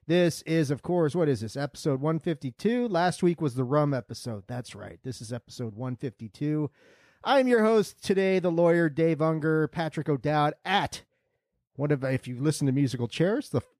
this is of course what is this episode 152 last week was the rum episode that's right this is episode 152 i am your host today the lawyer dave unger patrick o'dowd at one of, if you listen to Musical Chairs, the